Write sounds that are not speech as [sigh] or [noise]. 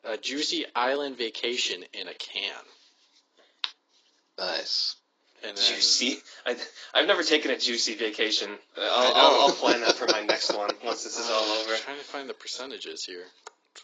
a juicy island vacation in a can nice and then, juicy I, I've never taken a juicy vacation I'll, I'll, [laughs] I'll plan that for my next one once this is all over. I'm trying to find the percentages here.